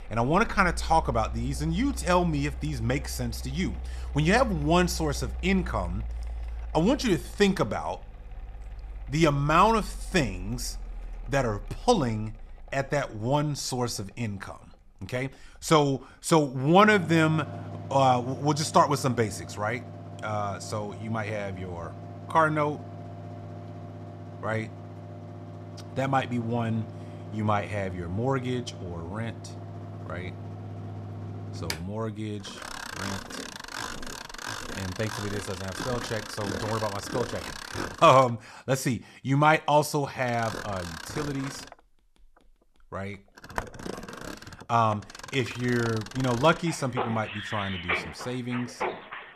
And I want to kind of talk about these, and you tell me if these make sense to you. When you have one source of income, I want you to think about the amount of things that are pulling at that one source of income okay so so one of them uh, we'll just start with some basics, right? Uh, so you might have your car note, right That might be one. you might have your mortgage or rent, right? So mortgage rent. and thankfully this doesn't have spell check, so don't worry about my spell checking. Um, let's see. you might also have uh, utilities, right? Um, if you're you know lucky some people might be trying to do some savings